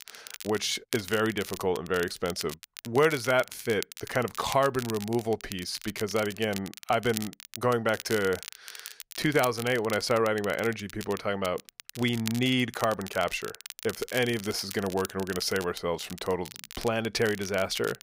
which is very difficult and very expensive. Where does that fit? The kind of carbon removal piece, because that again, I've been going back to 2008, when I started writing about energy, people were talking about we need carbon capture. If any of this is going to work and we're going to save ourselves from total planetary disaster,